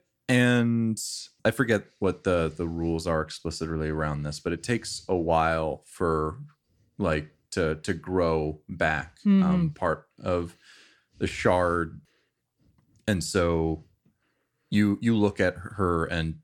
And I forget what the the rules are explicitly around this, but it takes a while for like to, to grow back, mm-hmm. um, part of the shard, and so you you look at her, and